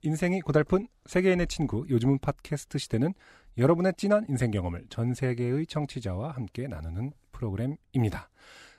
인생이 고달픈 세계인의 친구, 요즘은 팟캐스트 시대는 여러분의 진한 인생 경험을 전 세계의 청취자와 함께 나누는 프로그램입니다.